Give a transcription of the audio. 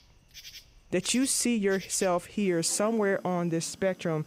That you see yourself here somewhere on this spectrum,